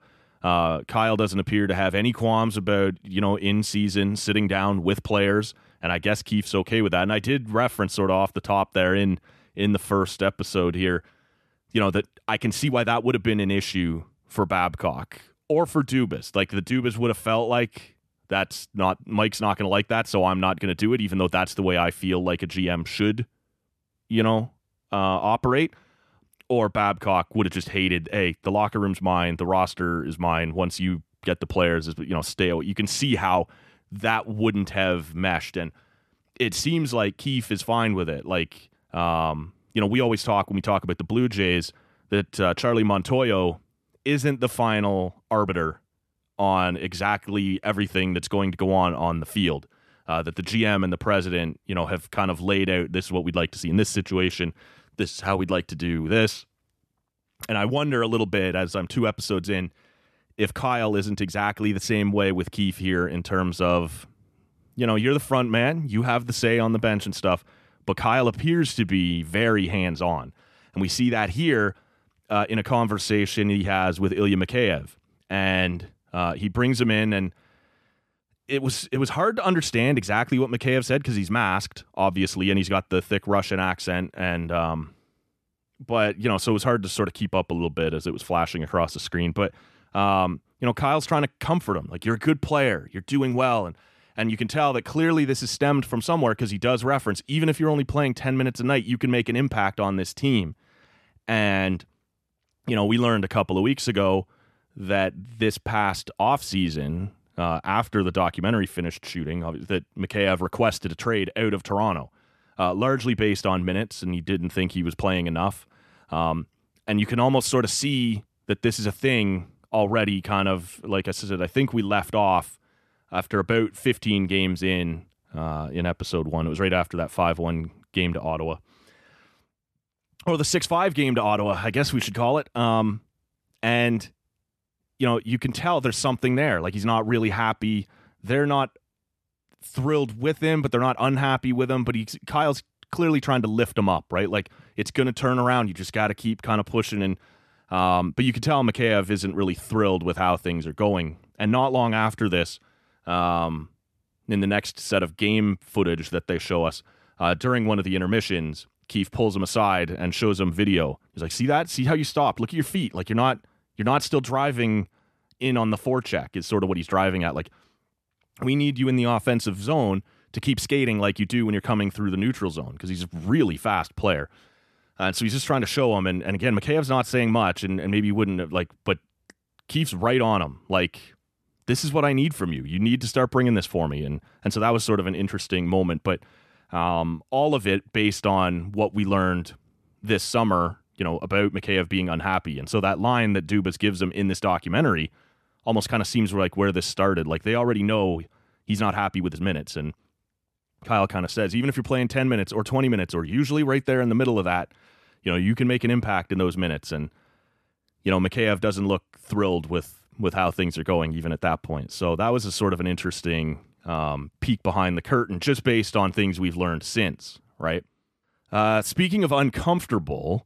Kyle doesn't appear to have any qualms about, you know, in season sitting down with players. And I guess Keith's okay with that. And I did reference sort of off the top there in in the first episode here you know that i can see why that would have been an issue for babcock or for dubas like the dubas would have felt like that's not mike's not gonna like that so i'm not gonna do it even though that's the way i feel like a gm should you know uh operate or babcock would have just hated hey the locker room's mine the roster is mine once you get the players is you know stay away you can see how that wouldn't have meshed and it seems like keefe is fine with it like um you know we always talk when we talk about the blue jays that uh, charlie montoyo isn't the final arbiter on exactly everything that's going to go on on the field uh, that the gm and the president you know have kind of laid out this is what we'd like to see in this situation this is how we'd like to do this and i wonder a little bit as i'm two episodes in if kyle isn't exactly the same way with keith here in terms of you know you're the front man you have the say on the bench and stuff but Kyle appears to be very hands-on, and we see that here uh, in a conversation he has with Ilya Mikheyev, and uh, he brings him in, and it was it was hard to understand exactly what Mikheyev said because he's masked, obviously, and he's got the thick Russian accent, and um, but you know, so it was hard to sort of keep up a little bit as it was flashing across the screen. But um, you know, Kyle's trying to comfort him, like you're a good player, you're doing well, and. And you can tell that clearly this is stemmed from somewhere because he does reference. Even if you're only playing ten minutes a night, you can make an impact on this team. And you know, we learned a couple of weeks ago that this past off season, uh, after the documentary finished shooting, that Mikhail requested a trade out of Toronto, uh, largely based on minutes, and he didn't think he was playing enough. Um, and you can almost sort of see that this is a thing already. Kind of like I said, I think we left off. After about fifteen games in, uh, in episode one, it was right after that five-one game to Ottawa, or the six-five game to Ottawa, I guess we should call it. Um, and you know, you can tell there's something there. Like he's not really happy. They're not thrilled with him, but they're not unhappy with him. But he, Kyle's clearly trying to lift him up, right? Like it's gonna turn around. You just got to keep kind of pushing. And um, but you can tell Mikheyev isn't really thrilled with how things are going. And not long after this. Um, in the next set of game footage that they show us uh, during one of the intermissions, Keith pulls him aside and shows him video. He's like, see that? See how you stopped? Look at your feet. Like you're not, you're not still driving in on the forecheck is sort of what he's driving at. Like we need you in the offensive zone to keep skating like you do when you're coming through the neutral zone because he's a really fast player. Uh, and so he's just trying to show him. And, and again, Mikheyev's not saying much and, and maybe he wouldn't have like, but Keith's right on him. Like... This is what I need from you. You need to start bringing this for me. And and so that was sort of an interesting moment. But um, all of it based on what we learned this summer, you know, about Mikhaev being unhappy. And so that line that Dubas gives him in this documentary almost kind of seems like where this started. Like they already know he's not happy with his minutes. And Kyle kind of says, even if you're playing 10 minutes or 20 minutes or usually right there in the middle of that, you know, you can make an impact in those minutes. And, you know, Mikhaev doesn't look thrilled with. With how things are going, even at that point. So, that was a sort of an interesting um, peek behind the curtain just based on things we've learned since, right? Uh, Speaking of uncomfortable,